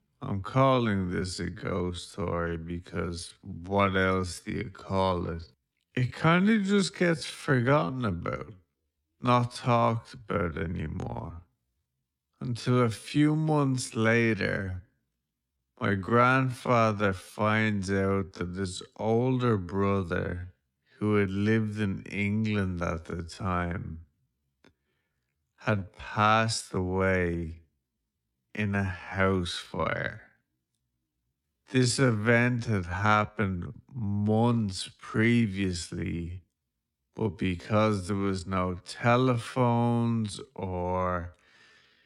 I'm calling this a ghost story because what else do you call it? It kind of just gets forgotten about, not talked about anymore. Until a few months later, my grandfather finds out that his older brother, who had lived in England at the time, had passed away in a house fire. This event had happened months previously, but because there was no telephones or